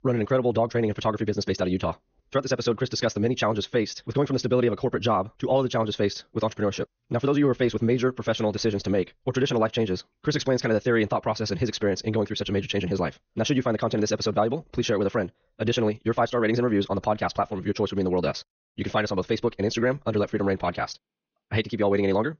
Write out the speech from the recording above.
run an incredible dog training and photography business based out of Utah. Throughout this episode, Chris discussed the many challenges faced with going from the stability of a corporate job to all of the challenges faced with entrepreneurship. Now, for those of you who are faced with major professional decisions to make or traditional life changes, Chris explains kind of the theory and thought process and his experience in going through such a major change in his life. Now, should you find the content of this episode valuable, please share it with a friend. Additionally, your five star ratings and reviews on the podcast platform of your choice would mean the world to us. You can find us on both Facebook and Instagram under "Let Freedom Reign Podcast." I hate to keep you all waiting any longer.